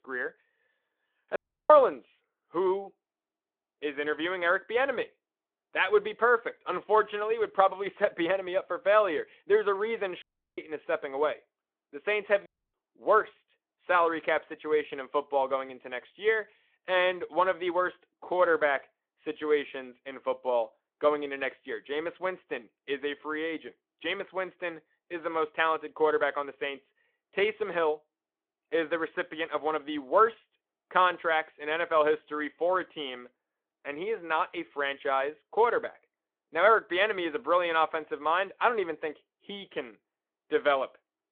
Greer? And Orleans. Who is interviewing Eric Bieniemy? That would be perfect. Unfortunately, would probably set Bieniemy up for failure. There's a reason Sean Payton is stepping away. The Saints have the worst salary cap situation in football going into next year. And one of the worst quarterback situations in football going into next year. Jameis Winston is a free agent. Jameis Winston is the most talented quarterback on the Saints. Taysom Hill is the recipient of one of the worst contracts in NFL history for a team, and he is not a franchise quarterback. Now, Eric Biennami is a brilliant offensive mind. I don't even think he can develop